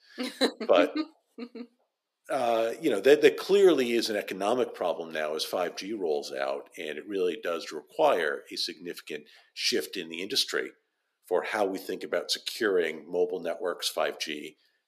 but uh you know that, that clearly is an economic problem now as 5g rolls out and it really does require a significant shift in the industry for how we think about securing mobile networks 5g